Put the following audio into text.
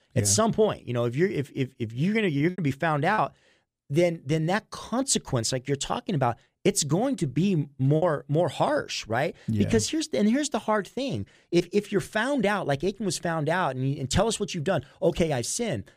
at some point." You know, if you're if, if, if you're gonna you're gonna be found out, then then that consequence, like you're talking about, it's going to be more more harsh, right? Yeah. Because here's the, and here's the hard thing: if if you're found out, like Achan was found out, and you, and tell us what you've done. Okay, I've sinned.